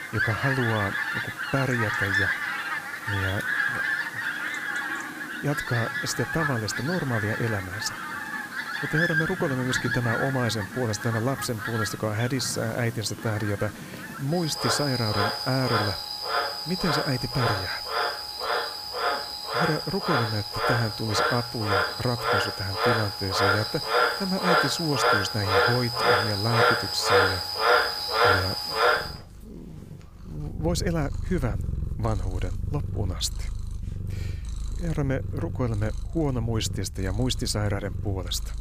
joka, haluaa joku niin pärjätä ja, ja, ja, jatkaa sitä tavallista normaalia elämäänsä. Mutta herra, me rukoilemme myöskin tämän omaisen puolesta, tämän lapsen puolesta, joka on hädissä äitinsä tähden, jota muisti sairauden äärellä Miten se äiti pärjää? Herra, rukoilemme, että tähän tulisi apu ja ratkaisu tähän tilanteeseen ja että tämä äiti suostuisi näihin hoitoihin ja lääkityksiin ja, ja voisi elää hyvän vanhuuden loppuun asti. Herra, me rukoilemme huono muistista ja muistisairauden puolesta.